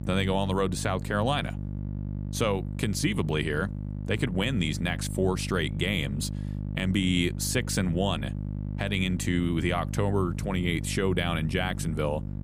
Then they go on the road to South Carolina. So conceivably here, they could win these next four straight games and be six and one heading into the October 28th showdown in Jacksonville